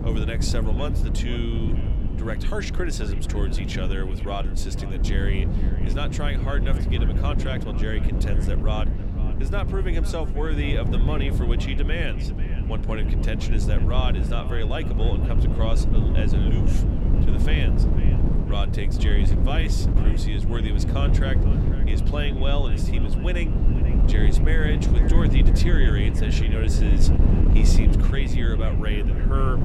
Over the next several months, the two direct harsh criticisms towards each other. With Rod insisting that Jerry is not trying hard enough to get him a contract, while Jerry contends that Rod is not proving himself worthy of the money for which he demands. One point of contention is that Rod is not very likable and comes across as aloof to the fans. Rod takes Jerry's advice and proves he is worthy of his contract. He is playing well and his team is winning. Jerry's marriage with Dorothy deteriorates as she notices he seems crazier about Ray than her.